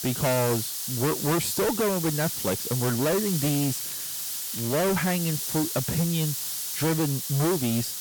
because we're, we're still going with Netflix and we're letting these low-hanging fruit opinion driven movies